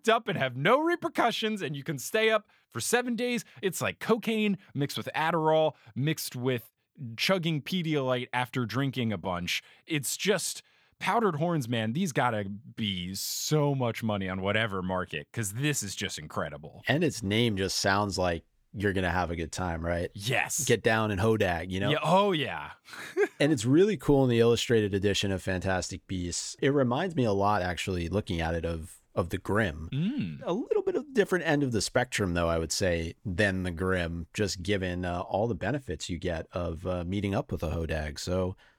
up and have no repercussions and you can stay up for 7 days. It's like cocaine mixed with Adderall mixed with chugging Pedialyte after drinking a bunch. It's just Powdered horns, man. These gotta be so much money on whatever market because this is just incredible. And its name just sounds like you're gonna have a good time, right? Yes. Get down and hodag, you know. Yeah. Oh yeah. and it's really cool in the illustrated edition of Fantastic Beasts. It reminds me a lot, actually, looking at it of of the Grim. Mm. A little bit of a different end of the spectrum, though, I would say, than the Grim. Just given uh, all the benefits you get of uh, meeting up with a hodag, so.